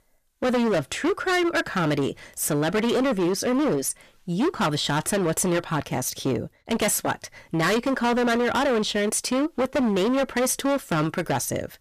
whether you love true crime or comedy celebrity interviews or news you call the shots on what's in your podcast queue. And guess what? Now you can call them on your auto insurance too with the Name Your Price tool from Progressive.